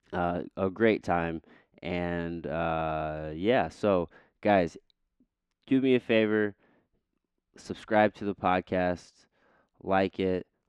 a great time. And, uh, yeah, so, guys, do me a favor. Subscribe to the podcast. Like it.